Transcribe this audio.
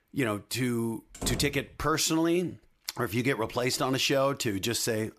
you know, to, to take it personally, or if you get replaced on a show to just say,